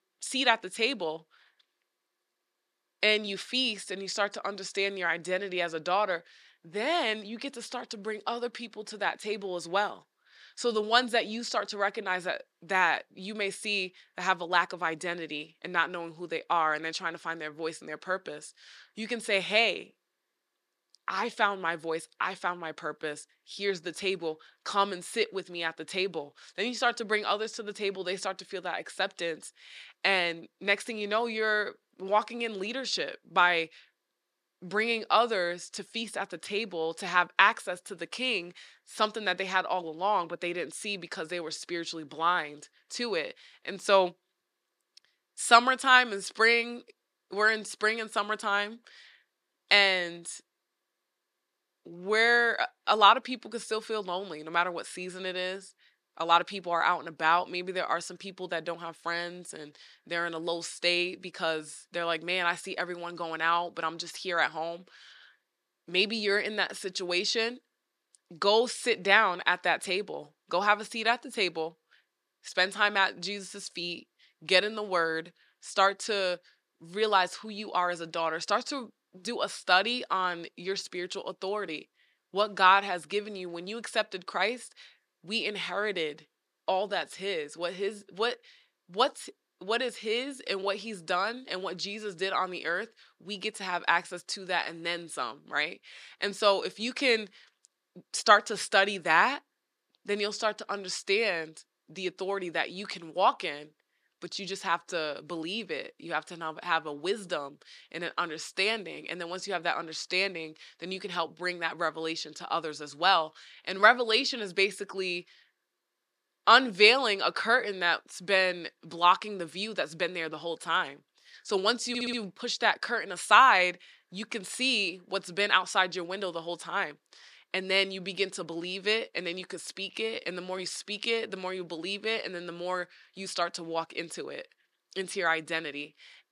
seat at the table, and you feast, and you start to understand your identity as a daughter. Then you get to start to bring other people to that table as well. So the ones that you start to recognize that that you may see that have a lack of identity and not knowing who they are, and they're trying to find their voice and their purpose, you can say, hey. I found my voice. I found my purpose. Here's the table. Come and sit with me at the table. Then you start to bring others to the table. They start to feel that acceptance. And next thing you know, you're walking in leadership by bringing others to feast at the table to have access to the king, something that they had all along, but they didn't see because they were spiritually blind to it. And so, summertime and spring, we're in spring and summertime. And where a lot of people can still feel lonely, no matter what season it is, a lot of people are out and about. Maybe there are some people that don't have friends and they're in a low state because they're like, "Man, I see everyone going out, but I'm just here at home." Maybe you're in that situation. Go sit down at that table. Go have a seat at the table. Spend time at Jesus's feet. Get in the Word. Start to realize who you are as a daughter. Start to do a study on your spiritual authority what god has given you when you accepted christ we inherited all that's his what his what what's what is his and what he's done and what jesus did on the earth we get to have access to that and then some right and so if you can start to study that then you'll start to understand the authority that you can walk in but you just have to believe it. You have to have a wisdom and an understanding. And then once you have that understanding, then you can help bring that revelation to others as well. And revelation is basically unveiling a curtain that's been blocking the view that's been there the whole time. So once you push that curtain aside, you can see what's been outside your window the whole time. And then you begin to believe it, and then you can speak it. And the more you speak it, the more you believe it, and then the more you start to walk into it, into your identity.